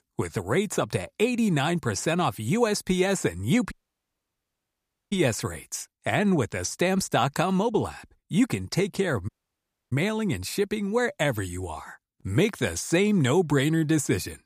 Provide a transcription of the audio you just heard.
With rates up to 89% off USPS and UPS rates. And with the Stamps.com mobile app, you can take care of mailing and shipping wherever you are. Make the same no brainer decision